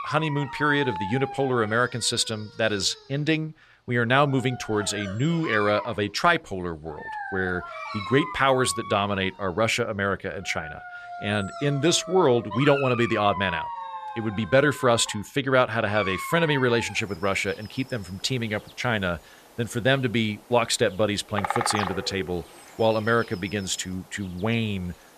honeymoon period of the unipolar American system that is ending. We are now moving towards a new era of a tripolar world where the great powers that dominate are Russia, America, and China. And in this world, we don't want to be the odd man out. It would be better for us to figure out how to have a frenemy relationship with Russia and keep them from teaming up with China than for them to be lockstep buddies playing footsie under the table while America begins to to wane